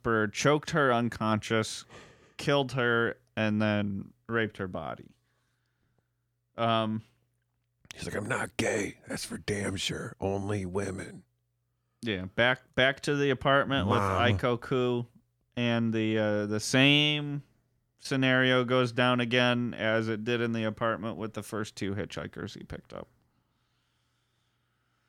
choked her unconscious killed her and then raped her body um he's like i'm not gay that's for damn sure only women yeah back back to the apartment Mom. with aikoku and the uh the same scenario goes down again as it did in the apartment with the first two hitchhikers he picked up